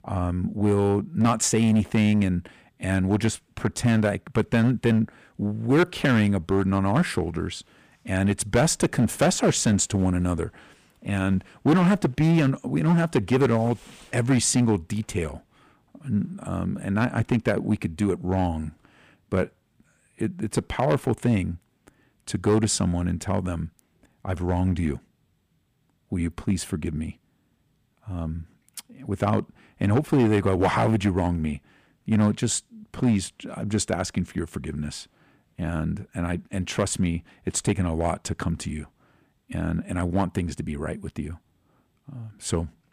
um, we'll not say anything and, and we'll just pretend i but then then we're carrying a burden on our shoulders, and it's best to confess our sins to one another. And we don't have to be, on we don't have to give it all, every single detail. And, um, and I, I think that we could do it wrong, but it, it's a powerful thing to go to someone and tell them, "I've wronged you. Will you please forgive me?" Um, without and hopefully they go, "Well, how would you wrong me?" You know, just please, I'm just asking for your forgiveness. And, and, I, and trust me, it's taken a lot to come to you. And, and I want things to be right with you. So,